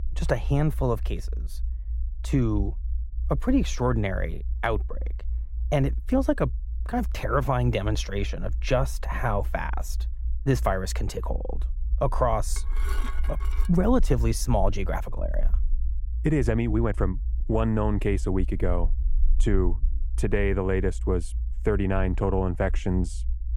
just a handful of cases to a pretty extraordinary outbreak and it feels like a Kind of terrifying demonstration of just how fast this virus can take hold across a relatively small geographical area. It is. I mean, we went from one known case a week ago to today. The latest was thirty-nine total infections